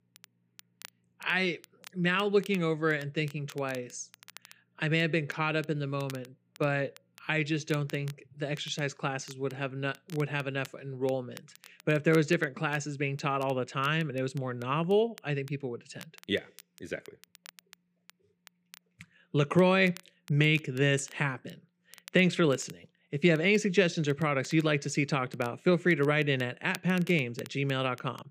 i now looking over it and thinking twice I may have been caught up in the moment, but I just don't think the exercise classes would have, no, would have enough enrollment. But if there was different classes being taught all the time and it was more novel, I think people would attend. Yeah, exactly. LaCroix, make this happen. Thanks for listening. If you have any suggestions or products you'd like to see talked about, feel free to write in at atpoundgames at gmail.com.